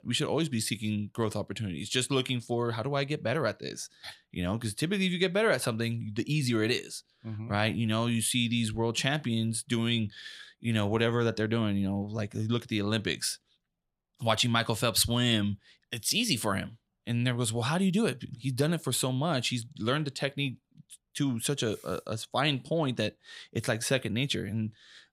we should always be seeking growth opportunities just looking for how do i get better at this you know because typically if you get better at something the easier it is mm-hmm. right you know you see these world champions doing you know whatever that they're doing you know like look at the olympics watching michael phelps swim it's easy for him and there goes well how do you do it he's done it for so much he's learned the technique to such a, a, a fine point that it's like second nature, and